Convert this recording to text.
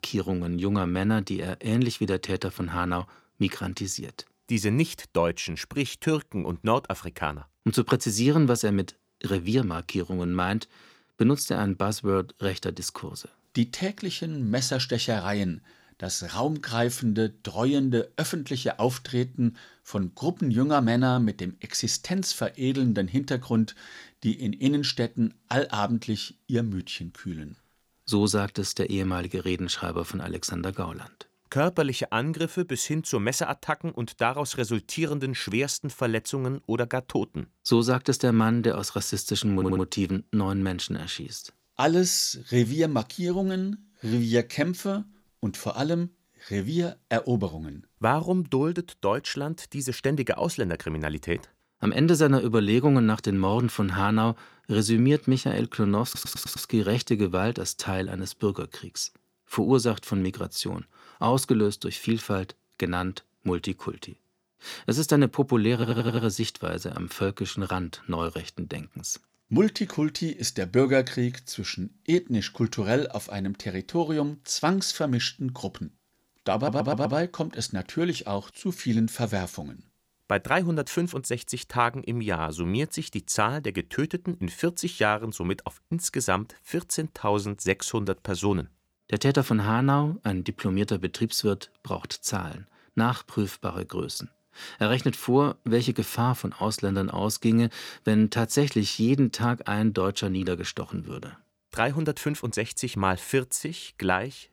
junger Männer, die er ähnlich wie der Täter von Hanau migrantisiert. Diese Nichtdeutschen, sprich Türken und Nordafrikaner. Um zu präzisieren, was er mit Reviermarkierungen meint, Benutzt er ein Buzzword rechter Diskurse. Die täglichen Messerstechereien, das raumgreifende, treuende, öffentliche Auftreten von Gruppen junger Männer mit dem existenzveredelnden Hintergrund, die in Innenstädten allabendlich ihr Mütchen kühlen. So sagt es der ehemalige Redenschreiber von Alexander Gauland körperliche Angriffe bis hin zu Messerattacken und daraus resultierenden schwersten Verletzungen oder gar Toten. So sagt es der Mann, der aus rassistischen Motiven neun Menschen erschießt. Alles Reviermarkierungen, Revierkämpfe und vor allem Reviereroberungen. Warum duldet Deutschland diese ständige Ausländerkriminalität? Am Ende seiner Überlegungen nach den Morden von Hanau resümiert Michael Klonowski rechte Gewalt als Teil eines Bürgerkriegs, verursacht von Migration. Ausgelöst durch Vielfalt, genannt Multikulti. Es ist eine populäre Sichtweise am völkischen Rand neurechten Denkens. Multikulti ist der Bürgerkrieg zwischen ethnisch-kulturell auf einem Territorium zwangsvermischten Gruppen. Dabei kommt es natürlich auch zu vielen Verwerfungen. Bei 365 Tagen im Jahr summiert sich die Zahl der Getöteten in 40 Jahren somit auf insgesamt 14.600 Personen. Der Täter von Hanau, ein diplomierter Betriebswirt, braucht Zahlen, nachprüfbare Größen. Er rechnet vor, welche Gefahr von Ausländern ausginge, wenn tatsächlich jeden Tag ein Deutscher niedergestochen würde. 365 mal 40 gleich